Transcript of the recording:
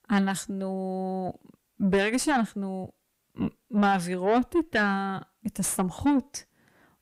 אנחנו, ברגע שאנחנו מעבירות את הסמכות